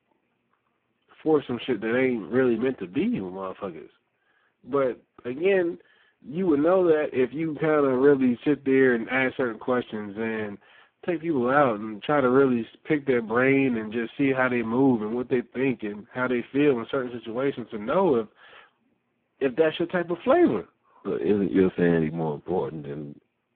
for some shit that ain't really meant to be, motherfuckers. But again, you would know that if you kind of really sit there and ask certain questions and take people out and try to really pick their brain and just see how they move and what they think and how they feel in certain situations to know if if that's your type of flavor. But isn't your sanity more important than